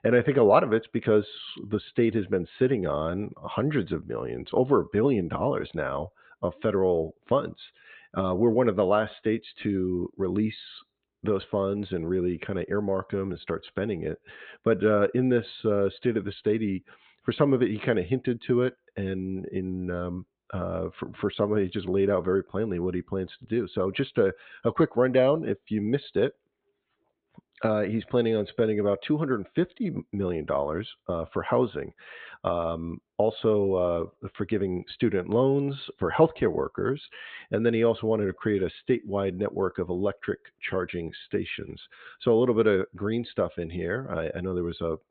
and i think a lot of it's because the state has been sitting on hundreds of millions over a billion dollars now of federal funds uh, we're one of the last states to release those funds and really kind of earmark them and start spending it but uh, in this uh, state of the state he for some of it he kind of hinted to it and in um, uh, for, for somebody who just laid out very plainly what he plans to do so just a, a quick rundown if you missed it uh, he's planning on spending about $250 million uh, for housing um, also uh, for giving student loans for healthcare workers and then he also wanted to create a statewide network of electric charging stations so a little bit of green stuff in here i, I know there was a